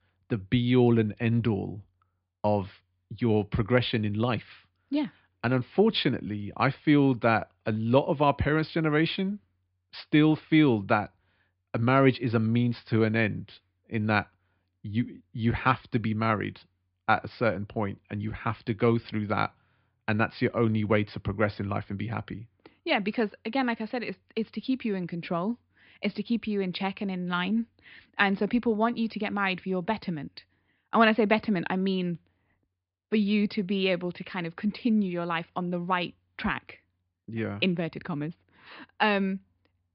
the be-all and end-all of your progression in life. Yeah. And unfortunately, I feel that a lot of our parents generation still feel that a marriage is a means to an end, in that you you have to be married at a certain point and you have to go through that and that's your only way to progress in life and be happy. Yeah, because again, like I said, it's it's to keep you in control, it's to keep you in check and in line. And so people want you to get married for your betterment. And when I say betterment, I mean for you to be able to kind of continue your life on the right track, yeah. Inverted commas. Um,